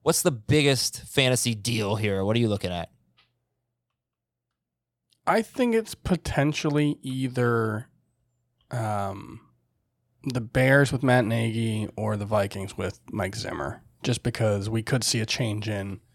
What's the biggest fantasy deal here? What are you looking at? I think it's potentially either um, the Bears with Matt Nagy or the Vikings with Mike Zimmer. Just because we could see a change in